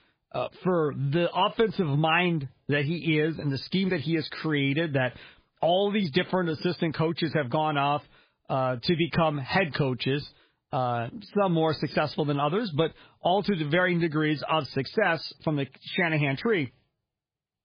for the offensive mind that he is and the scheme that he has created, that all these different assistant coaches have gone off uh, to become head coaches, uh, some more successful than others, but all to varying degrees of success from the Shanahan tree.